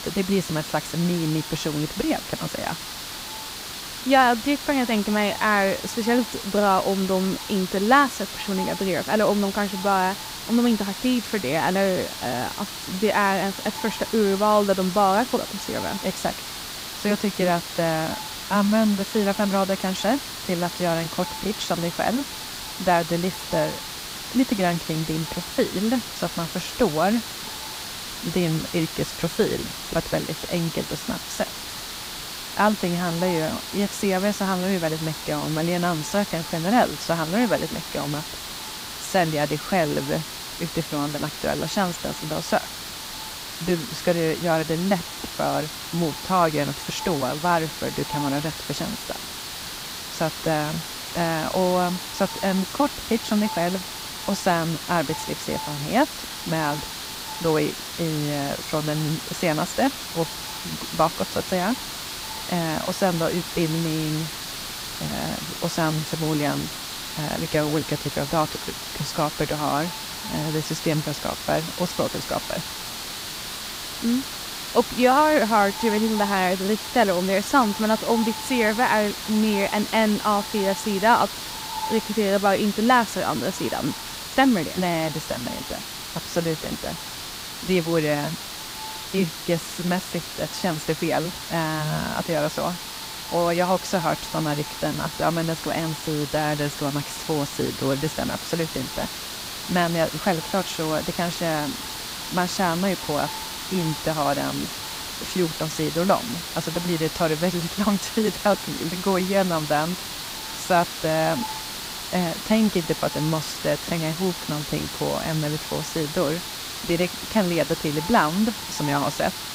det blir som ett slags minipersonligt brev kan man säga. Ja, det kan jag tänka mig är speciellt bra om de inte läser personliga brev eller om de kanske bara, om de inte har tid för det eller uh, att det är ett, ett första urval där de bara kollar på CV. Exakt. Så jag tycker att uh, använd fyra, fem rader kanske till att göra en kort pitch om dig själv där du lyfter lite grann kring din profil så att man förstår din yrkesprofil på ett väldigt enkelt och snabbt sätt. Allting handlar ju... I ett CV så handlar det ju väldigt mycket om, eller i en ansökan generellt, så handlar det väldigt mycket om att sälja dig själv utifrån den aktuella tjänsten som du har sökt. Du ska göra det lätt för mottagaren att förstå varför du kan vara rätt för tjänsten. Så att... Och, så att en kort pitch om dig själv och sen arbetslivserfarenhet med då i, i, från den senaste och bakåt så att säga. Eh, och sen då utbildning, eh, och sen förmodligen eh, vilka olika typer av datorkunskaper du har. eller eh, systemkunskaper och språkkunskaper. Mm. Och jag har hört, jag vet inte om det här är ett rykte eller om det är sant, men att om ditt cv är mer än en av fyra sida att rekryterare bara inte läser andra sidan. Stämmer det? Nej, det stämmer inte. Absolut inte. Det vore yrkesmässigt ett tjänstefel eh, att göra så. Och Jag har också hört sådana rykten, att ja, men det ska vara en sida eller det ska vara max två sidor. Det stämmer absolut inte. Men jag, självklart så, det kanske... Man tjänar ju på att inte ha den 14 sidor lång. Alltså då blir det, tar det väldigt lång tid att gå igenom den. Så att, eh, tänk inte på att det måste tränga ihop någonting på en eller två sidor. Det det kan leda till ibland, som jag har sett,